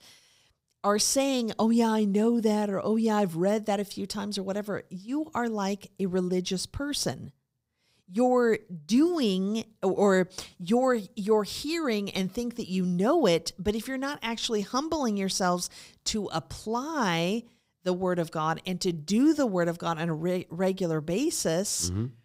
are saying oh yeah i know that or oh yeah i've read that a few times or whatever you are like a religious person you're doing or you're you're hearing and think that you know it but if you're not actually humbling yourselves to apply the word of god and to do the word of god on a re- regular basis